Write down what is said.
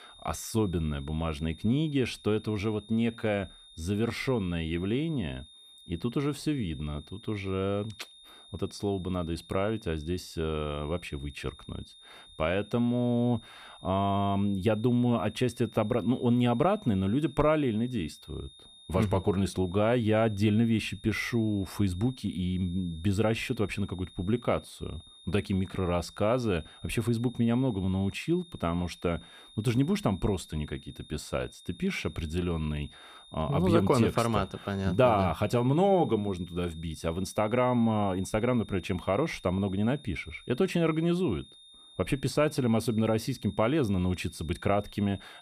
особенной бумажной книги, что это уже вот некое завершенное явление. И тут уже все видно. Тут уже... Вот это слово бы надо исправить, а здесь э, вообще вычеркнуть. Поэтому э, я думаю, отчасти это обратно, ну он не обратный, но люди параллельно действуют. Ваш покорный слуга, я отдельно вещи пишу в Фейсбуке и без расчета вообще на какую-то публикацию. Ну, такие микрорассказы. Вообще, Фейсбук меня многому научил, потому что... Ну, ты же не будешь там не какие-то писать. Ты пишешь определенный а, объект. Ну, формата, понятно. Да, да, хотя много можно туда вбить. А в Инстаграм, например, чем хорош, там много не напишешь. Это очень организует. Вообще, писателям, особенно российским, полезно научиться быть краткими,